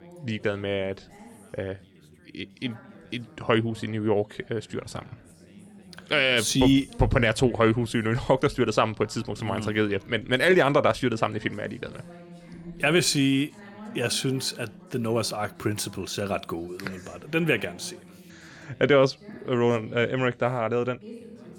ligeglad med, at... Uh, et, et, et højhus i New York øh, styrer sammen. Øh, sige. På, på, på nær to højhus i New York, der styrer sammen på et tidspunkt, som er en tragedie, men alle de andre, der styrer det sammen i filmen, er alligevel med. Jeg vil sige, jeg synes, at The Noah's Ark Principle ser ret god ud. Men bare, den vil jeg gerne se. Ja, det er det også Roland uh, Emmerich, der har lavet den?